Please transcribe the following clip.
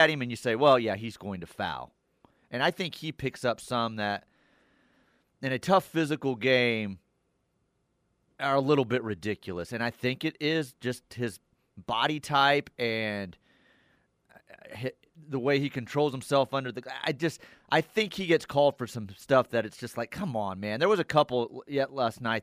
him and you say, well, yeah, he's going to foul. And I think he picks up some that, in a tough physical game, are a little bit ridiculous. And I think it is just his body type and. Uh, the way he controls himself under the. I just, I think he gets called for some stuff that it's just like, come on, man. There was a couple yet last